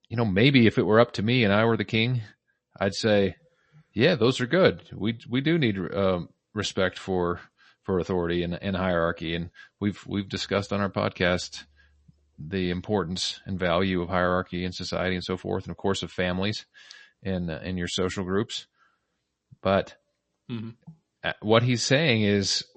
You know, maybe if it were up to me and I were the king, I'd say, "Yeah, those are good. We we do need uh, respect for for authority and, and hierarchy." And we've we've discussed on our podcast the importance and value of hierarchy in society and so forth, and of course of families, and in uh, your social groups. But mm-hmm. at, what he's saying is,